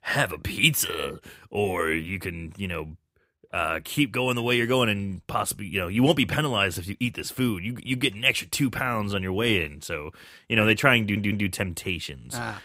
have a pizza or you can, you know, uh, keep going the way you're going and possibly, you know, you won't be penalized if you eat this food. You you get an extra two pounds on your way in. So, you know, they try and do temptations.